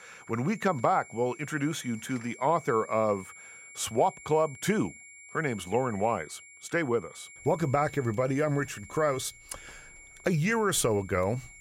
When we come back, we'll introduce you to the author of Swap Club 2. Her name's Lauren Wise. Stay with us. Welcome back, everybody. I'm Richard Krause. A year or so ago,